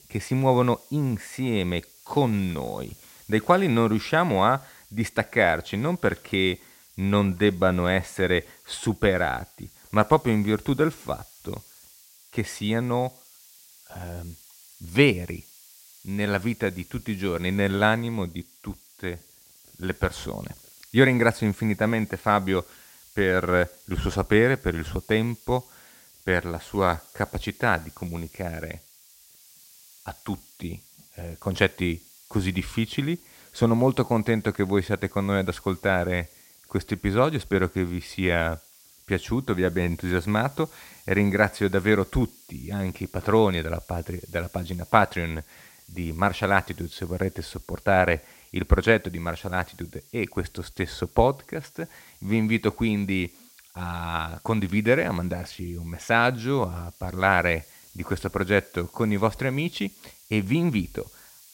che si muovono insieme con noi, dai quali non riusciamo a distaccarci, non perché non debbano essere superati, ma proprio in virtù del fatto che siano ehm, veri nella vita di tutti i giorni, nell'animo di tutte le persone. Io ringrazio infinitamente Fabio per il suo sapere, per il suo tempo per la sua capacità di comunicare a tutti eh, concetti così difficili. Sono molto contento che voi siate con noi ad ascoltare questo episodio, spero che vi sia piaciuto, vi abbia entusiasmato. Ringrazio davvero tutti, anche i patroni della, patria, della pagina Patreon di Martial Attitude, se vorrete supportare il progetto di Martial Attitude e questo stesso podcast. Vi invito quindi a condividere, a mandarci un messaggio, a parlare di questo progetto con i vostri amici e vi invito